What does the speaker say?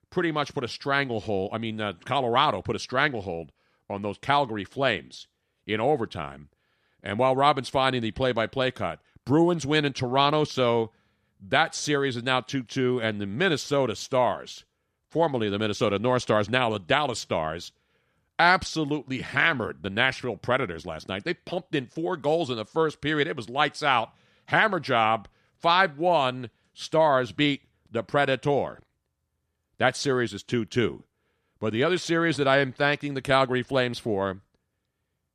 pretty much put a stranglehold. I mean, uh, Colorado put a stranglehold on those Calgary Flames in overtime. And while Robin's finding the play by play cut, Bruins win in Toronto. So that series is now 2 2. And the Minnesota Stars, formerly the Minnesota North Stars, now the Dallas Stars. Absolutely hammered the Nashville Predators last night. They pumped in four goals in the first period. It was lights out. Hammer job. 5 1 stars beat the Predator. That series is 2 2. But the other series that I am thanking the Calgary Flames for